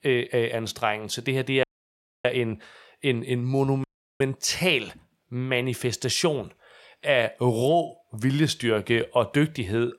Øh, øh, anstrengelse. Det her, det er en, en, en monumental manifestation af rå viljestyrke og dygtighed,